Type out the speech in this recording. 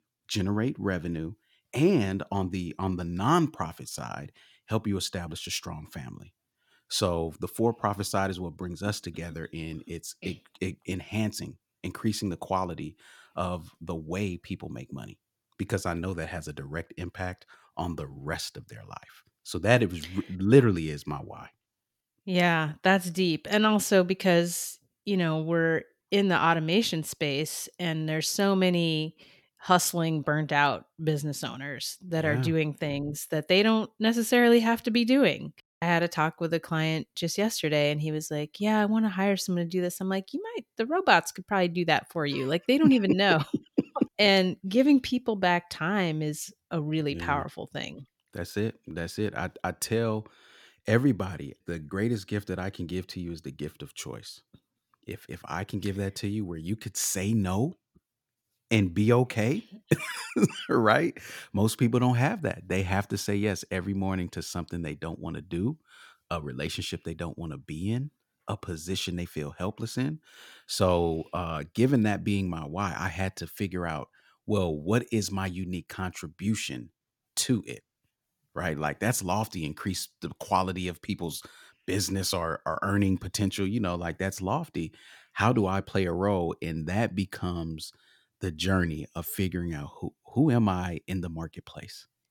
generate revenue and on the on the nonprofit side help you establish a strong family. So the for-profit side is what brings us together in it's enhancing increasing the quality of the way people make money because I know that has a direct impact on the rest of their life. So that it literally is my why.: Yeah, that's deep. And also because, you know, we're in the automation space, and there's so many hustling, burnt-out business owners that yeah. are doing things that they don't necessarily have to be doing. I had a talk with a client just yesterday, and he was like, "Yeah, I want to hire someone to do this." I'm like, "You might the robots could probably do that for you." Like they don't even know. and giving people back time is a really yeah. powerful thing that's it that's it I, I tell everybody the greatest gift that i can give to you is the gift of choice if if i can give that to you where you could say no and be okay right most people don't have that they have to say yes every morning to something they don't want to do a relationship they don't want to be in a position they feel helpless in so uh, given that being my why i had to figure out well what is my unique contribution to it Right. Like that's lofty. Increase the quality of people's business or, or earning potential, you know, like that's lofty. How do I play a role? And that becomes the journey of figuring out who who am I in the marketplace?